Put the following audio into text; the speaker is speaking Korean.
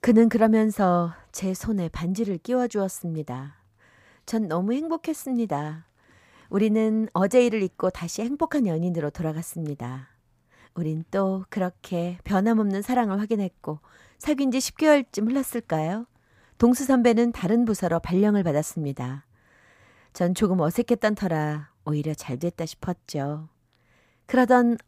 그는 그러면서 제 손에 반지를 끼워 주었습니다. 전 너무 행복했습니다. 우리는 어제 일을 잊고 다시 행복한 연인으로 돌아갔습니다. 우린 또 그렇게 변함없는 사랑을 확인했고 사귄 지 10개월쯤 흘렀을까요? 동수 선배는 다른 부서로 발령을 받았습니다. 전 조금 어색했던 터라 오히려 잘 됐다 싶었죠. 그러던